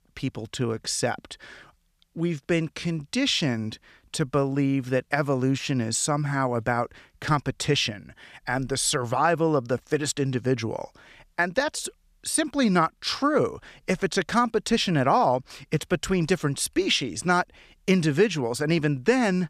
people to accept. We've been conditioned to believe that evolution is somehow about competition and the survival of the fittest individual. And that's Simply not true. If it's a competition at all, it's between different species, not individuals. And even then,